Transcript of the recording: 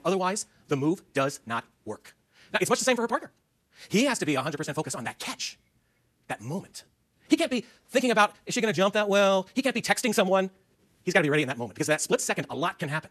otherwise, the move does not work. Now, it's much the same for her partner. He has to be 100% focused on that catch, that moment. He can't be thinking about, is she gonna jump that well? He can't be texting someone he's got to be ready in that moment because of that split second a lot can happen